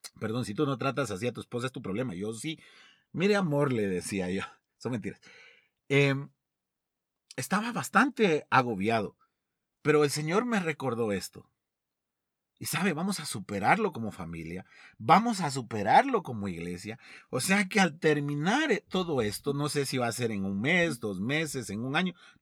perdón, si tú no tratas así a tu esposa es tu problema, yo sí. Mire, amor, le decía yo. Son mentiras. Eh, estaba bastante agobiado, pero el Señor me recordó esto. Y sabe, vamos a superarlo como familia, vamos a superarlo como iglesia. O sea que al terminar todo esto, no sé si va a ser en un mes, dos meses, en un año,